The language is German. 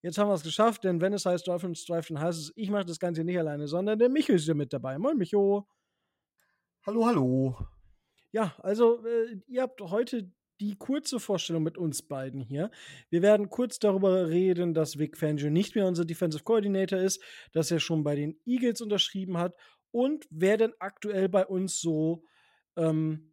jetzt haben wir es geschafft, denn wenn es heißt Dolphins, Dolphins heißt es, ich mache das Ganze nicht alleine, sondern der Micho ist ja mit dabei. Moin, Micho. Hallo, hallo. Ja, also äh, ihr habt heute die kurze Vorstellung mit uns beiden hier. Wir werden kurz darüber reden, dass Vic Fangio nicht mehr unser Defensive Coordinator ist, dass er schon bei den Eagles unterschrieben hat und wer denn aktuell bei uns so, ähm,